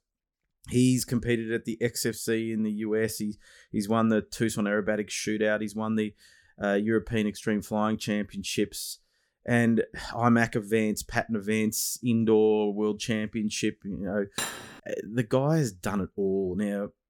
He's competed at the XFC in the US. He's he's won the Tucson Aerobatic Shootout. He's won the uh, European Extreme Flying Championships and IMAC events, pattern events, indoor world championship. You know, the guy has done it all now